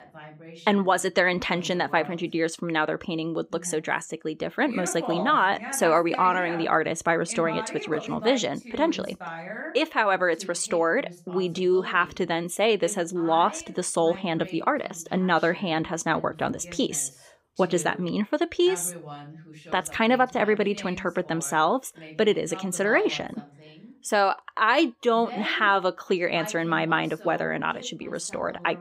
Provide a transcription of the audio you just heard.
And was it their intention that 500 years from now their painting would look so drastically different? Most likely not. So are we honoring the artist by restoring it to its original vision? Potentially. If, however, it's restored, we do have to then say this has lost the sole hand of the artist. Another hand has now worked on this piece. What does that mean for the piece? That's kind of up to everybody to interpret themselves, but it is a consideration. So I don't have a clear answer in my mind of whether or not it should be restored. I